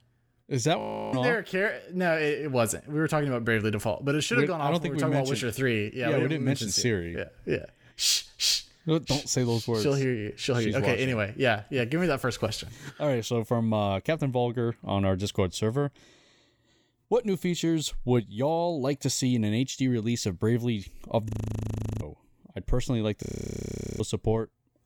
Is that went off? is there char- No, it, it wasn't. We were talking about Bravely Default, but it should have gone I off. Don't when we're we were talking about Witcher Three. Yeah, yeah like like we didn't we mention Siri. Siri. Yeah, yeah. Shh, no, shh. Don't say those words. She'll hear you. She'll hear you. She's okay. Watching. Anyway, yeah, yeah. Give me that first question. All right. So from uh, Captain Volger on our Discord server, what new features would y'all like to see in an HD release of Bravely of the I'd personally like to Amiibo support.